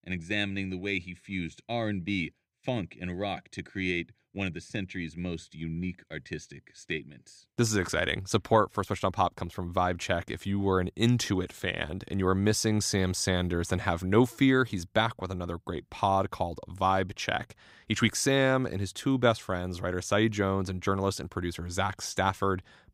And examining the way he fused R and B, funk, and rock to create one of the century's most unique artistic statements. This is exciting. Support for Switched On Pop comes from Vibe Check. If you were an Intuit fan and you are missing Sam Sanders, then have no fear—he's back with another great pod called Vibe Check. Each week, Sam and his two best friends, writer Saeed Jones and journalist and producer Zach Stafford,